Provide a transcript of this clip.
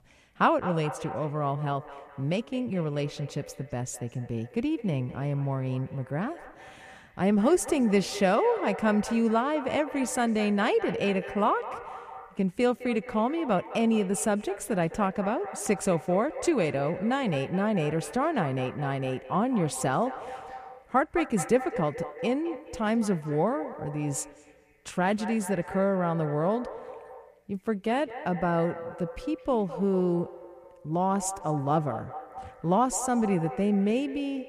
how it relates to overall health, making your relationships the best they can be. Good evening. I am Maureen McGrath. I am hosting this show. I come to you live every Sunday night at 8 o'clock. You can feel free to call me about any of the subjects that I talk about, 604 280 9898 or star 9898 on your cell. Heartbreak is difficult in times of war or these tragedies that occur around the world. You forget about the people who lost a lover, lost somebody that they maybe